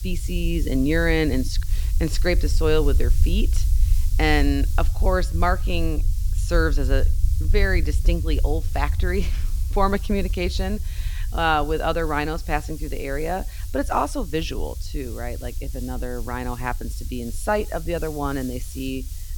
feces and urine and, and scrape the soil with their feet. And of course, marking serves as a very distinctly olfactory. Form of communication uh, with other rhinos passing through the area, but it's also visual too, right? Like if another rhino happens to be in sight of the other one, and they see